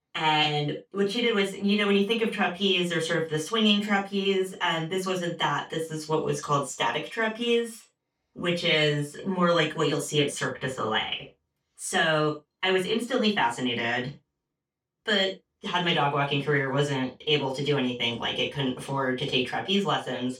And what she did was, you know, when you think of trapeze or sort of the swinging trapeze, and this wasn't that. This is what was called static trapeze, which is more like what you'll see at Cirque du Soleil. So I was instantly fascinated, but had my dog walking career, wasn't able to do anything like it, couldn't afford to take trapeze lessons.